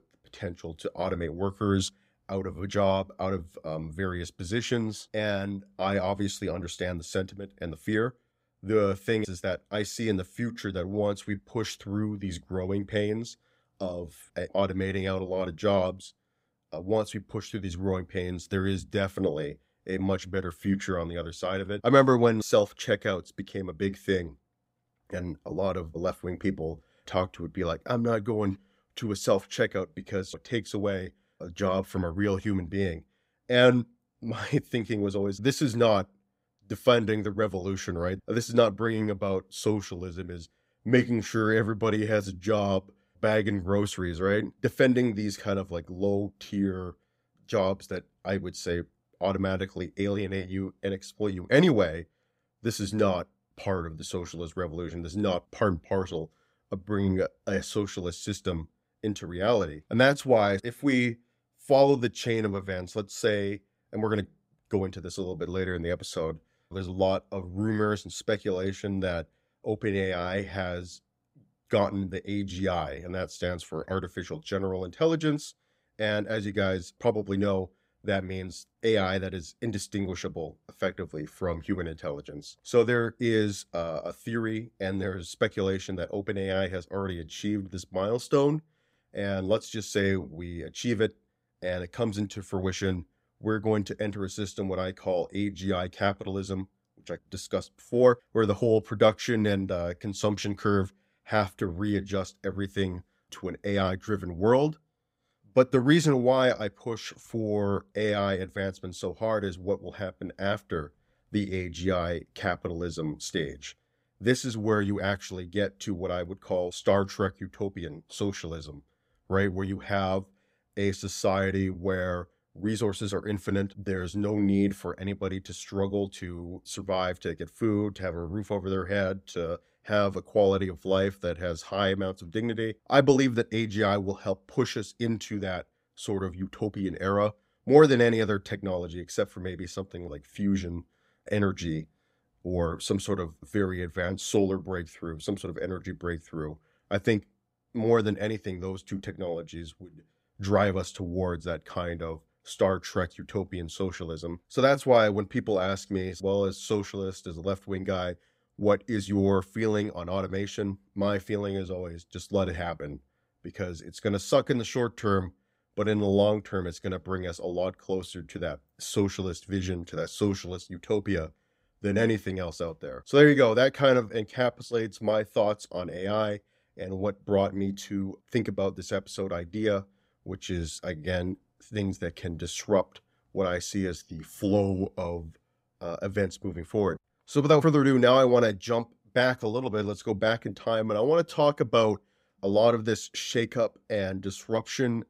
the potential to automate workers out of a job out of um, various positions and i obviously understand the sentiment and the fear the thing is that i see in the future that once we push through these growing pains of uh, automating out a lot of jobs uh, once we push through these growing pains there is definitely a much better future on the other side of it i remember when self-checkouts became a big thing and a lot of the left-wing people talked to would be like i'm not going to a self-checkout because it takes away a job from a real human being. And my thinking was always this is not defending the revolution, right? This is not bringing about socialism, is making sure everybody has a job, bagging groceries, right? Defending these kind of like low tier jobs that I would say automatically alienate you and exploit you anyway. This is not part of the socialist revolution. This is not part and parcel of bringing a, a socialist system into reality. And that's why if we Follow the chain of events. Let's say, and we're going to go into this a little bit later in the episode. There's a lot of rumors and speculation that OpenAI has gotten the AGI, and that stands for Artificial General Intelligence. And as you guys probably know, that means AI that is indistinguishable effectively from human intelligence. So there is a theory and there's speculation that OpenAI has already achieved this milestone. And let's just say we achieve it. And it comes into fruition. We're going to enter a system, what I call AGI capitalism, which I discussed before, where the whole production and uh, consumption curve have to readjust everything to an AI driven world. But the reason why I push for AI advancement so hard is what will happen after the AGI capitalism stage. This is where you actually get to what I would call Star Trek utopian socialism, right? Where you have. A society where resources are infinite. There's no need for anybody to struggle to survive, to get food, to have a roof over their head, to have a quality of life that has high amounts of dignity. I believe that AGI will help push us into that sort of utopian era more than any other technology, except for maybe something like fusion energy or some sort of very advanced solar breakthrough, some sort of energy breakthrough. I think more than anything, those two technologies would drive us towards that kind of star trek utopian socialism so that's why when people ask me as well as socialist as a left-wing guy what is your feeling on automation my feeling is always just let it happen because it's going to suck in the short term but in the long term it's going to bring us a lot closer to that socialist vision to that socialist utopia than anything else out there so there you go that kind of encapsulates my thoughts on ai and what brought me to think about this episode idea which is again, things that can disrupt what I see as the flow of uh, events moving forward. So, without further ado, now I want to jump back a little bit. Let's go back in time and I want to talk about a lot of this shakeup and disruption